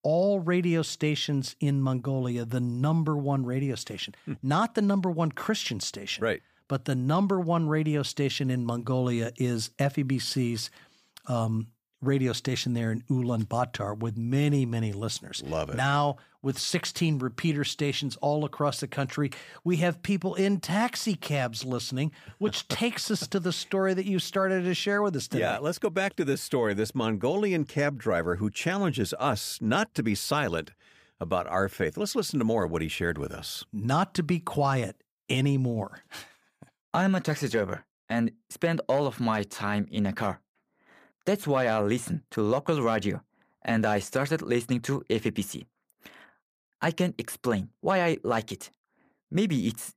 all radio stations in Mongolia, the number one radio station, hmm. not the number one Christian station, right? But the number one radio station in Mongolia is FEBC's. Um, Radio station there in Ulaanbaatar with many, many listeners. Love it. Now, with 16 repeater stations all across the country, we have people in taxi cabs listening, which takes us to the story that you started to share with us today. Yeah, let's go back to this story this Mongolian cab driver who challenges us not to be silent about our faith. Let's listen to more of what he shared with us. Not to be quiet anymore. I'm a taxi driver and spend all of my time in a car. That's why I listened to local radio and I started listening to FAPC. I can explain why I like it. Maybe